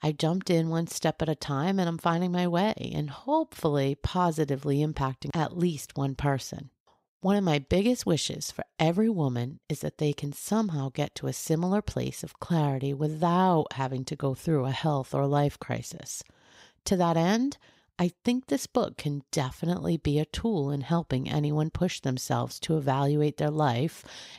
I jumped in one step at a time and I'm finding my way and hopefully positively impacting at least one person. One of my biggest wishes for every woman is that they can somehow get to a similar place of clarity without having to go through a health or life crisis. To that end, I think this book can definitely be a tool in helping anyone push themselves to evaluate their life